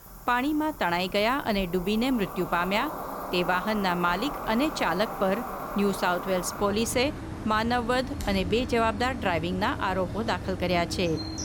પાણીમાં તણાઈ ગયા અને ડૂબીને મૃત્યુ પામ્યા તે વાહનના માલિક અને ચાલક પર ન્યૂ સાઉથવેલ્સ પોલીસે માનવવધ અને બે જવાબદાર ડ્રાઇવિંગના આરોપો દાખલ કર્યા છે